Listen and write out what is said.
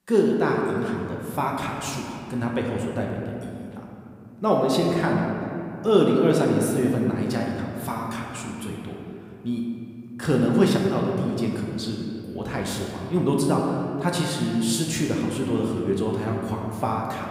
各大银行的发卡数，跟它背后所代表的意义啦。那我们先看哦，二零二三年四月份哪一家银行发卡数最多？你可能会想到的第一间可能是国泰世华，因为我们都知道，它其实失去了好事多的合约之后，它要狂发卡